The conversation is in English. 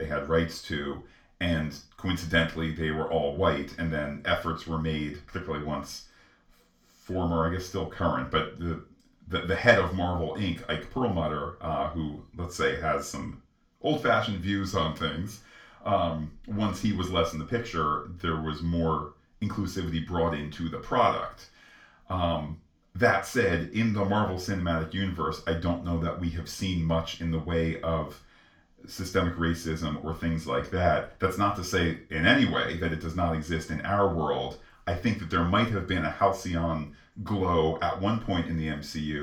had rights to, and coincidentally, they were all white. And then efforts were made, particularly once former, I guess, still current, but the the, the head of Marvel Inc., Ike Perlmutter, uh, who let's say has some old-fashioned views on things, um, once he was less in the picture, there was more inclusivity brought into the product. Um, That said, in the Marvel Cinematic Universe, I don't know that we have seen much in the way of systemic racism or things like that. That's not to say in any way that it does not exist in our world. I think that there might have been a halcyon glow at one point in the MCU,